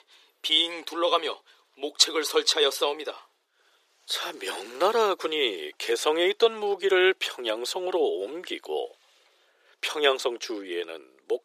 빙 둘러가며 목책을 설치하였사옵니다. 자 명나라 군이 개성에 있던 무기를 평양성으로 옮기고 평양성 주위에는